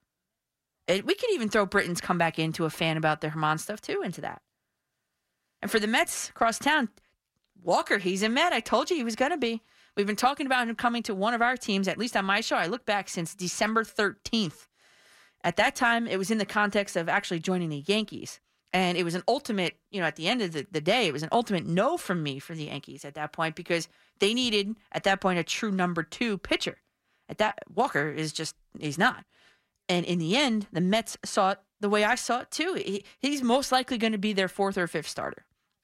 It, we could even throw Britain's comeback into a fan about the Herman stuff too into that. And for the Mets across town, Walker—he's a Met. I told you he was gonna be. We've been talking about him coming to one of our teams at least on my show. I look back since December 13th. At that time, it was in the context of actually joining the Yankees. And it was an ultimate, you know, at the end of the, the day, it was an ultimate no from me for the Yankees at that point because they needed, at that point, a true number two pitcher. At that, Walker is just he's not. And in the end, the Mets saw it the way I saw it too. He, he's most likely going to be their fourth or fifth starter,